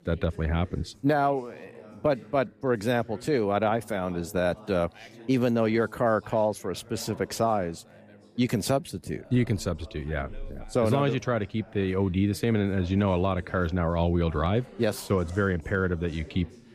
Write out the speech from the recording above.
that definitely happens now but but for example too what i found is that uh even though your car calls for a specific size you can substitute you can substitute yeah, yeah. so as another, long as you try to keep the od the same and as you know a lot of cars now are all wheel drive yes so it's very imperative that you keep